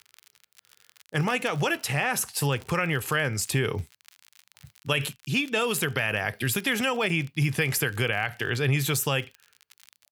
And my God, what a task to like put on your friends, too. Like he knows they're bad actors. Like, there's no way he he thinks they're good actors, and he's just like.